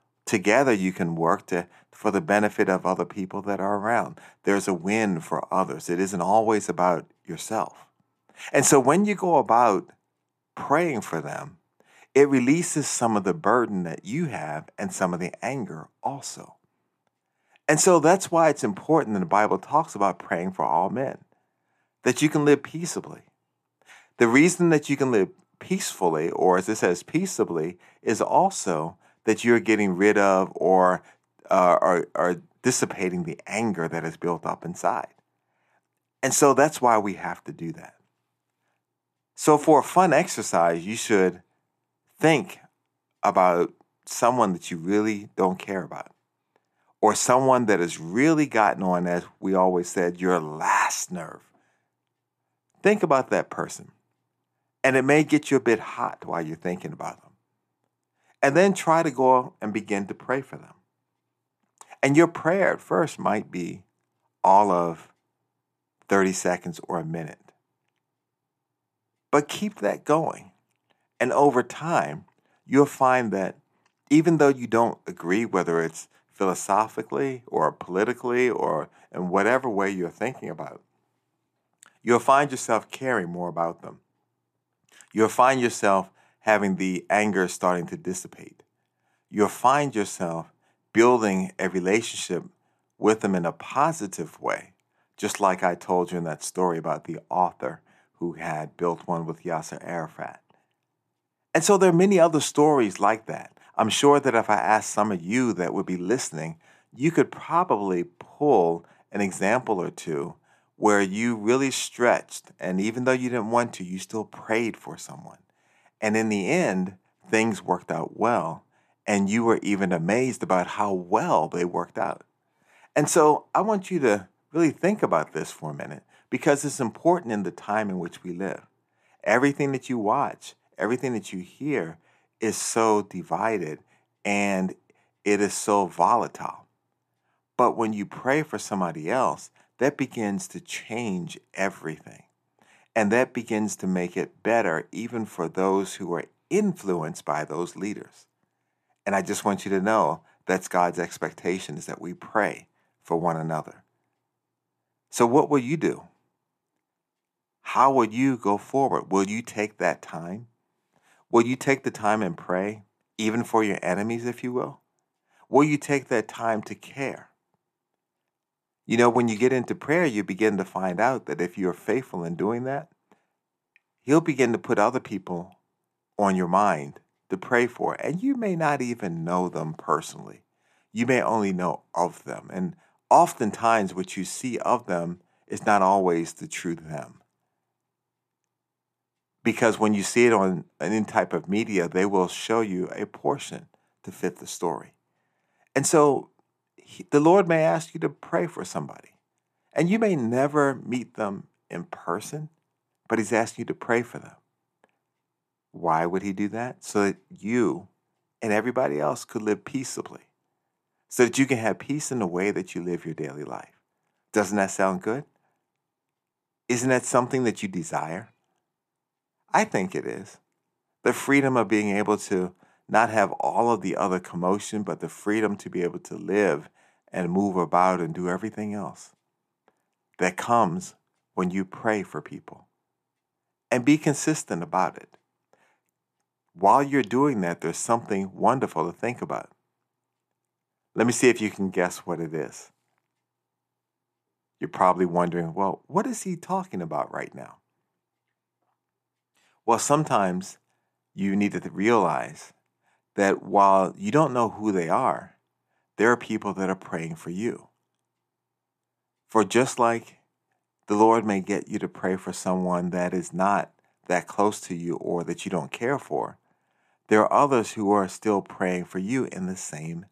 together you can work to, for the benefit of other people that are around. There's a win for others, it isn't always about yourself. And so when you go about praying for them, it releases some of the burden that you have and some of the anger also, and so that's why it's important that the Bible talks about praying for all men, that you can live peaceably. The reason that you can live peacefully, or as it says peaceably, is also that you're getting rid of or are uh, or, or dissipating the anger that is built up inside, and so that's why we have to do that. So for a fun exercise, you should. Think about someone that you really don't care about, or someone that has really gotten on, as we always said, your last nerve. Think about that person, and it may get you a bit hot while you're thinking about them. And then try to go and begin to pray for them. And your prayer at first might be all of 30 seconds or a minute, but keep that going. And over time, you'll find that even though you don't agree, whether it's philosophically or politically or in whatever way you're thinking about, it, you'll find yourself caring more about them. You'll find yourself having the anger starting to dissipate. You'll find yourself building a relationship with them in a positive way, just like I told you in that story about the author who had built one with Yasser Arafat. And so, there are many other stories like that. I'm sure that if I asked some of you that would be listening, you could probably pull an example or two where you really stretched, and even though you didn't want to, you still prayed for someone. And in the end, things worked out well, and you were even amazed about how well they worked out. And so, I want you to really think about this for a minute because it's important in the time in which we live. Everything that you watch, Everything that you hear is so divided and it is so volatile. But when you pray for somebody else, that begins to change everything. And that begins to make it better, even for those who are influenced by those leaders. And I just want you to know that's God's expectation is that we pray for one another. So what will you do? How will you go forward? Will you take that time? Will you take the time and pray, even for your enemies, if you will? Will you take that time to care? You know, when you get into prayer, you begin to find out that if you are faithful in doing that, He'll begin to put other people on your mind to pray for, and you may not even know them personally. You may only know of them, and oftentimes what you see of them is not always the truth of them. Because when you see it on any type of media, they will show you a portion to fit the story. And so the Lord may ask you to pray for somebody. And you may never meet them in person, but He's asking you to pray for them. Why would He do that? So that you and everybody else could live peaceably, so that you can have peace in the way that you live your daily life. Doesn't that sound good? Isn't that something that you desire? I think it is. The freedom of being able to not have all of the other commotion, but the freedom to be able to live and move about and do everything else that comes when you pray for people and be consistent about it. While you're doing that, there's something wonderful to think about. Let me see if you can guess what it is. You're probably wondering well, what is he talking about right now? Well, sometimes you need to realize that while you don't know who they are, there are people that are praying for you. For just like the Lord may get you to pray for someone that is not that close to you or that you don't care for, there are others who are still praying for you in the same